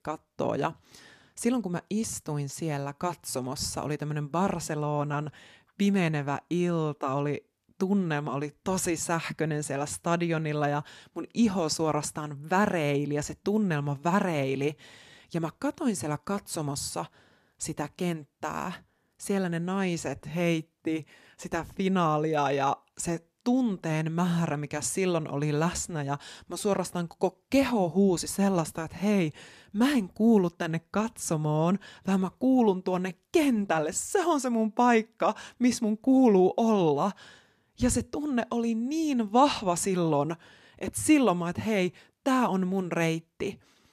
kattoo. Ja silloin kun mä istuin siellä katsomossa, oli tämmönen Barcelonan pimenevä ilta, oli Tunnelma oli tosi sähköinen siellä stadionilla ja mun iho suorastaan väreili ja se tunnelma väreili. Ja mä katsoin siellä katsomossa sitä kenttää. Siellä ne naiset heitti sitä finaalia ja se tunteen määrä, mikä silloin oli läsnä. Ja mä suorastaan koko keho huusi sellaista, että hei, mä en kuulu tänne katsomoon, vaan mä kuulun tuonne kentälle. Se on se mun paikka, miss mun kuuluu olla. Ja se tunne oli niin vahva silloin, että silloin mä että hei, tämä on mun reitti.